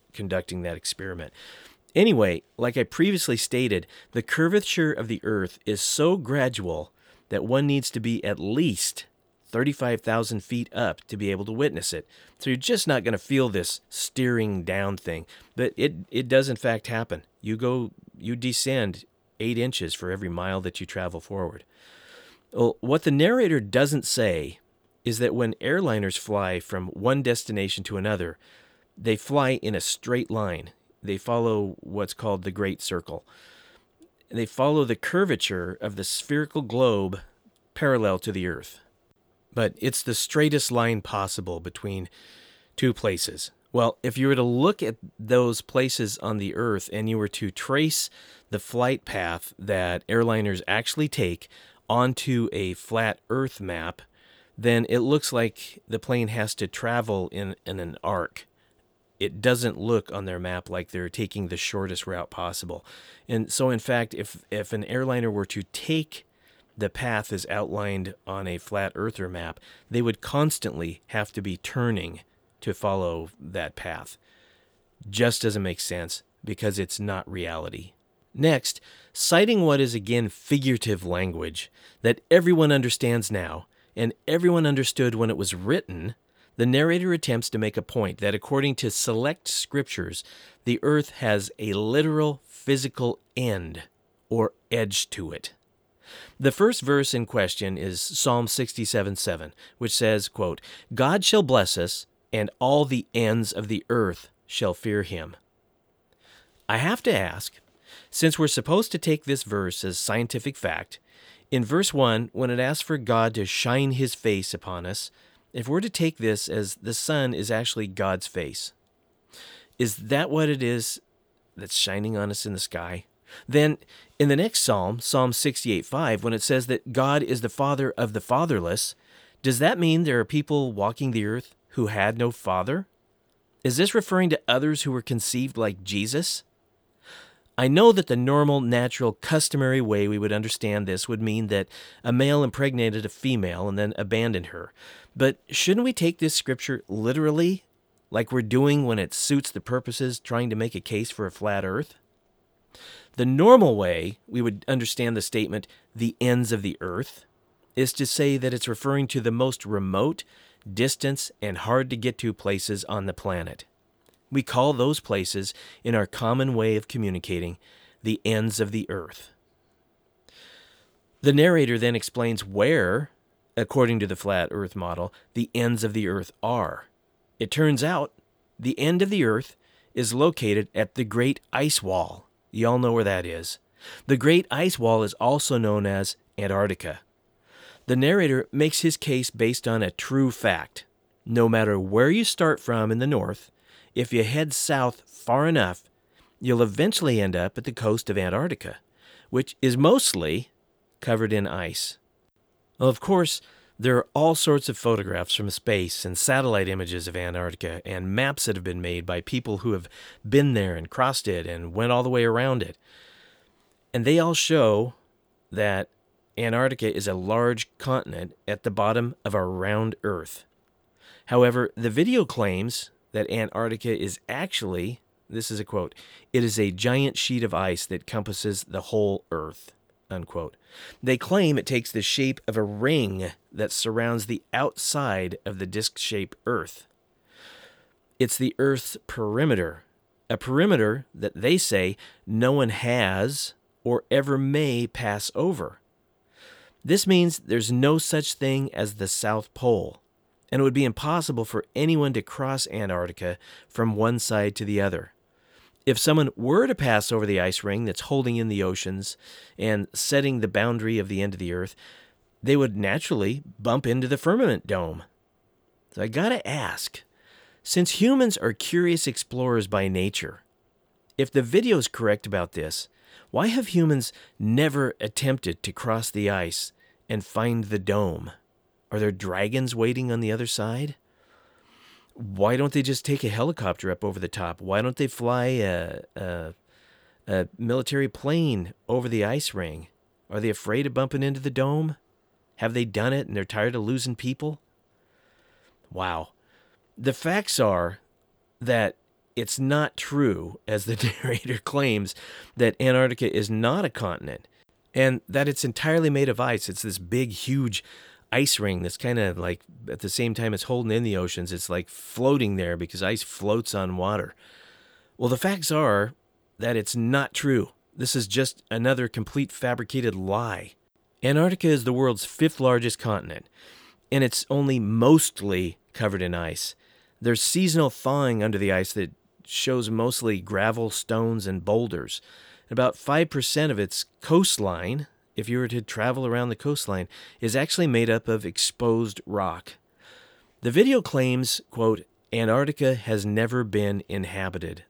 conducting that experiment. Anyway, like I previously stated, the curvature of the Earth is so gradual that one needs to be at least 35,000 feet up to be able to witness it. So you're just not going to feel this steering down thing. But it, it does, in fact, happen. You go, you descend eight inches for every mile that you travel forward. Well, what the narrator doesn't say is that when airliners fly from one destination to another, they fly in a straight line. They follow what's called the Great Circle. They follow the curvature of the spherical globe parallel to the Earth. But it's the straightest line possible between two places. Well, if you were to look at those places on the Earth and you were to trace the flight path that airliners actually take, Onto a flat Earth map, then it looks like the plane has to travel in, in an arc. It doesn't look on their map like they're taking the shortest route possible. And so, in fact, if, if an airliner were to take the path as outlined on a flat earther map, they would constantly have to be turning to follow that path. Just doesn't make sense because it's not reality. Next, Citing what is again figurative language that everyone understands now and everyone understood when it was written, the narrator attempts to make a point that according to select scriptures, the earth has a literal physical end or edge to it. The first verse in question is Psalm 67 7, which says, quote, God shall bless us, and all the ends of the earth shall fear him. I have to ask, since we're supposed to take this verse as scientific fact, in verse 1, when it asks for God to shine His face upon us, if we're to take this as the sun is actually God's face, is that what it is that's shining on us in the sky? Then, in the next psalm, Psalm 68 5, when it says that God is the Father of the Fatherless, does that mean there are people walking the earth who had no Father? Is this referring to others who were conceived like Jesus? i know that the normal natural customary way we would understand this would mean that a male impregnated a female and then abandoned her but shouldn't we take this scripture literally like we're doing when it suits the purposes trying to make a case for a flat earth. the normal way we would understand the statement the ends of the earth is to say that it's referring to the most remote distance and hard to get to places on the planet. We call those places, in our common way of communicating, the ends of the Earth. The narrator then explains where, according to the Flat Earth model, the ends of the Earth are. It turns out the end of the Earth is located at the Great Ice Wall. You all know where that is. The Great Ice Wall is also known as Antarctica. The narrator makes his case based on a true fact. No matter where you start from in the north, if you head south far enough, you'll eventually end up at the coast of Antarctica, which is mostly covered in ice. Well, of course, there are all sorts of photographs from space and satellite images of Antarctica and maps that have been made by people who have been there and crossed it and went all the way around it. And they all show that Antarctica is a large continent at the bottom of a round earth. However, the video claims that Antarctica is actually, this is a quote, it is a giant sheet of ice that compasses the whole Earth, unquote. They claim it takes the shape of a ring that surrounds the outside of the disc shaped Earth. It's the Earth's perimeter, a perimeter that they say no one has or ever may pass over. This means there's no such thing as the South Pole. And it would be impossible for anyone to cross Antarctica from one side to the other. If someone were to pass over the ice ring that's holding in the oceans and setting the boundary of the end of the Earth, they would naturally bump into the firmament dome. So I gotta ask since humans are curious explorers by nature, if the video is correct about this, why have humans never attempted to cross the ice and find the dome? Are there dragons waiting on the other side? Why don't they just take a helicopter up over the top? Why don't they fly a, a, a military plane over the ice ring? Are they afraid of bumping into the dome? Have they done it and they're tired of losing people? Wow. The facts are that it's not true, as the narrator claims, that Antarctica is not a continent and that it's entirely made of ice. It's this big, huge. Ice ring that's kind of like at the same time it's holding in the oceans, it's like floating there because ice floats on water. Well, the facts are that it's not true. This is just another complete fabricated lie. Antarctica is the world's fifth largest continent, and it's only mostly covered in ice. There's seasonal thawing under the ice that shows mostly gravel, stones, and boulders. About 5% of its coastline if you were to travel around the coastline is actually made up of exposed rock the video claims quote antarctica has never been inhabited